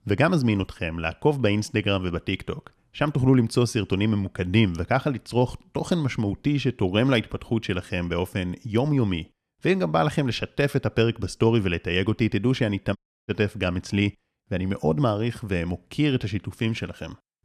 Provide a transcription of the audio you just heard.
וגם אזמין אתכם לעקוב באינסטגרם ובטיקטוק, שם תוכלו למצוא סרטונים ממוקדים, וככה לצרוך תוכן משמעותי שתורם להתפתחות שלכם באופן יומיומי. ואם גם בא לכם לשתף את הפרק בסטורי ולתייג אותי, תדעו שאני תמיד משתף גם אצלי, ואני מאוד מעריך ומוקיר את השיתופים שלכם.